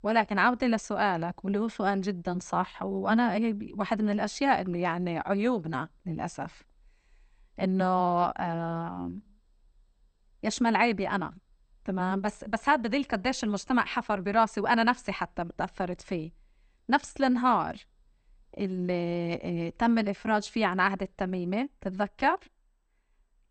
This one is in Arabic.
ولكن عودة لسؤالك واللي هو سؤال جدا صح وأنا واحد من الأشياء اللي يعني عيوبنا للأسف إنه يشمل عيبي أنا تمام بس بس هذا قديش المجتمع حفر براسي وأنا نفسي حتى متأثرت فيه نفس النهار اللي تم الإفراج فيه عن عهد التميمة بتتذكر